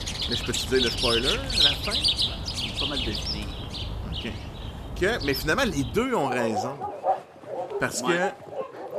mais je peux te dire le spoiler à la fin ben, ont pas mal deviné Ok. Que, mais finalement les deux ont raison parce ouais.